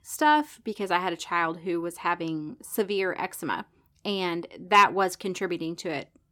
stuff because I had a child who was having severe eczema and that was contributing to it.